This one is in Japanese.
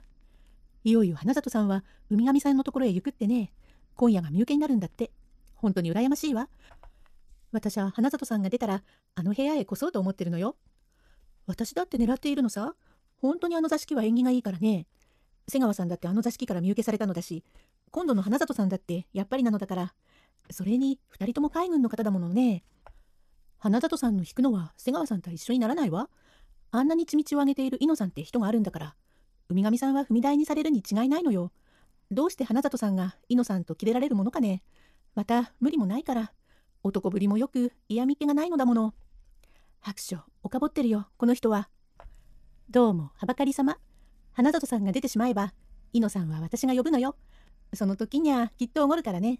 、いよいよ花里さんは海神さんのところへ行くってね、今夜が見受けになるんだって、本当に羨ましいわ。私は花里さんが出たら、あのの部屋へ来そうと思ってるのよ私だって狙っているのさ本当にあの座敷は縁起がいいからね瀬川さんだってあの座敷から見受けされたのだし今度の花里さんだってやっぱりなのだからそれに2人とも海軍の方だものね花里さんの引くのは瀬川さんと一緒にならないわ。あんなにつみちをあげているイノさんって人があるんだから、海神さんは踏み台にされるに違いないのよ。どうして花里さんがイノさんときれられるものかね。また無理もないから、男ぶりもよく嫌みけがないのだもの。拍手。おかぼってるよ。この人は。どうも羽ばかり様、ま。花里さんが出てしまえば。さんはわたしが呼ぶのよ。そのときにはきっとおごるからね